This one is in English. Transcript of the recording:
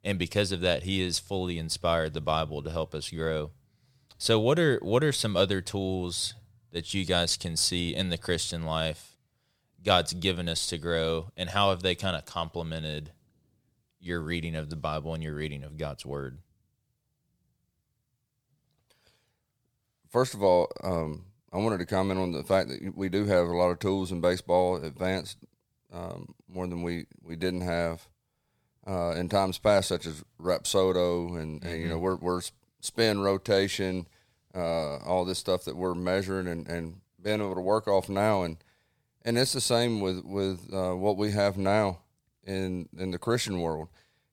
and because of that, He has fully inspired the Bible to help us grow. So, what are what are some other tools that you guys can see in the Christian life God's given us to grow, and how have they kind of complemented? Your reading of the Bible and your reading of God's Word. First of all, um, I wanted to comment on the fact that we do have a lot of tools in baseball, advanced um, more than we, we didn't have uh, in times past, such as Rap Soto, and, mm-hmm. and you know we're we're spin rotation, uh, all this stuff that we're measuring and and being able to work off now, and and it's the same with with uh, what we have now. In in the Christian world,